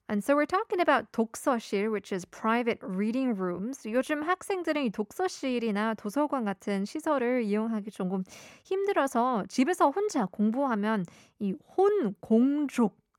And so we're talking about 독서실, which is private reading rooms. 요즘 학생들은 이 독서실이나 도서관 같은 시설을 이용하기 조금 힘들어서 집에서 혼자 공부하면 이